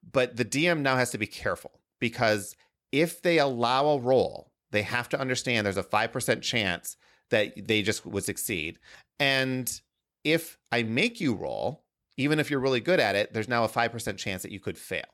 but the DM now has to be careful because if they allow a roll, they have to understand there's a 5% chance that they just would succeed. And if I make you roll, even if you're really good at it, there's now a five percent chance that you could fail.